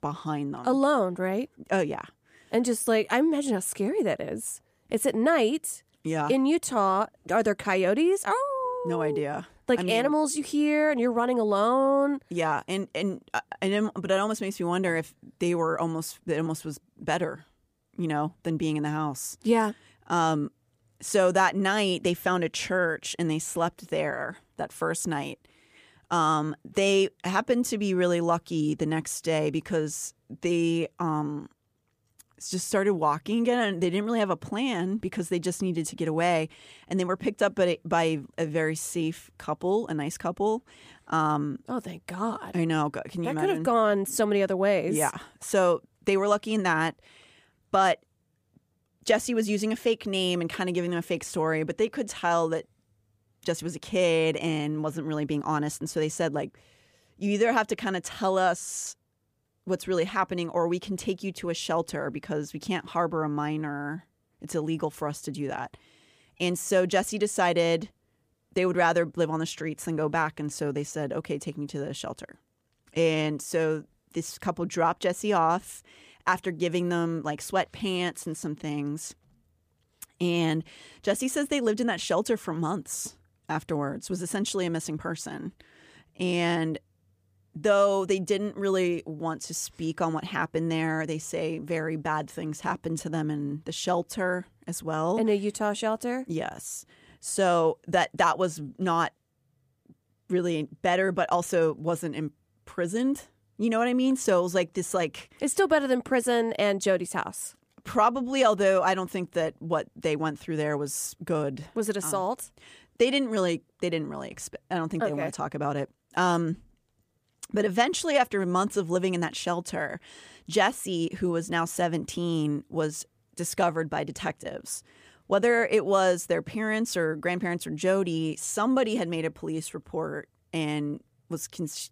behind them, alone, right? Oh yeah, and just like I imagine how scary that is. It's at night, yeah, in Utah. Are there coyotes? Oh, no idea. Like I mean, animals, you hear, and you're running alone. Yeah, and and uh, and but it almost makes me wonder if they were almost it almost was better, you know, than being in the house. Yeah. Um. So that night they found a church and they slept there that first night. Um, they happened to be really lucky the next day because they um, just started walking again. And they didn't really have a plan because they just needed to get away, and they were picked up by, by a very safe couple, a nice couple. Um, oh, thank God! I know. Can you? That imagine? could have gone so many other ways. Yeah. So they were lucky in that, but Jesse was using a fake name and kind of giving them a fake story, but they could tell that. Jesse was a kid and wasn't really being honest and so they said like you either have to kind of tell us what's really happening or we can take you to a shelter because we can't harbor a minor. It's illegal for us to do that. And so Jesse decided they would rather live on the streets than go back and so they said okay, take me to the shelter. And so this couple dropped Jesse off after giving them like sweatpants and some things. And Jesse says they lived in that shelter for months afterwards was essentially a missing person and though they didn't really want to speak on what happened there they say very bad things happened to them in the shelter as well in a utah shelter yes so that that was not really better but also wasn't imprisoned you know what i mean so it was like this like it's still better than prison and jody's house Probably, although I don't think that what they went through there was good. Was it assault? Um, they didn't really. They didn't really exp- I don't think they okay. want to talk about it. Um, but eventually, after months of living in that shelter, Jesse, who was now seventeen, was discovered by detectives. Whether it was their parents or grandparents or Jody, somebody had made a police report and was. Cons-